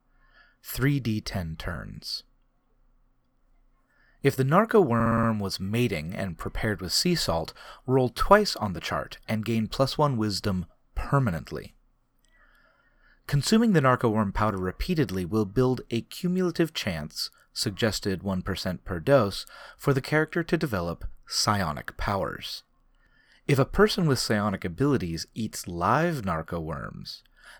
3d10 turns. If the narco worm was mating and prepared with sea salt, roll twice on the chart and gain plus 1 wisdom permanently. Consuming the narco worm powder repeatedly will build a cumulative chance, suggested 1% per dose, for the character to develop psionic powers. If a person with psionic abilities eats live narco worms,